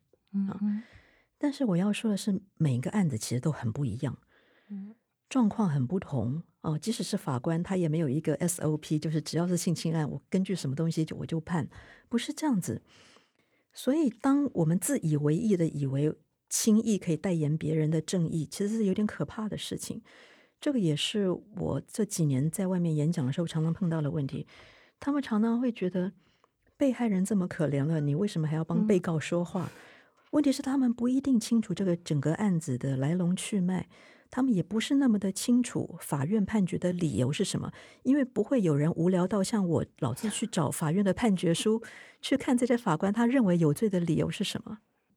，嗯、啊，但是我要说的是，每一个案子其实都很不一样，状况很不同、啊、即使是法官，他也没有一个 SOP，就是只要是性侵案，我根据什么东西就我就判，不是这样子。所以，当我们自以为意的以为轻易可以代言别人的正义，其实是有点可怕的事情。这个也是我这几年在外面演讲的时候常常碰到的问题。他们常常会觉得被害人这么可怜了，你为什么还要帮被告说话、嗯？问题是他们不一定清楚这个整个案子的来龙去脉，他们也不是那么的清楚法院判决的理由是什么。因为不会有人无聊到像我老是去找法院的判决书 去看这些法官他认为有罪的理由是什